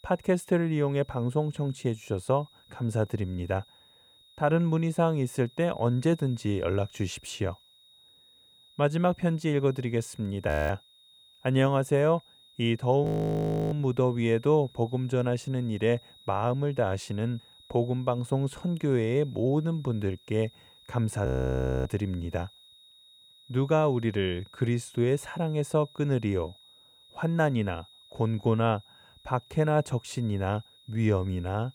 팟캐스트를 이용해 방송 청취해 주셔서 감사드립니다. 다른 문의사항이 있을 때 언제든지 연락 주십시오. 마지막 편지 읽어 드리겠습니다. 안녕하세요. 이 더운 무더위에도 복음 전하시는 일에 마음을 다하시는 복음 방송 선교회의 모든 분들께 감사드립니다. 누가 우리를 그리스도의 사랑에서 끊으리요? 환난이나 곤고나 박해나 적신이나 위험이나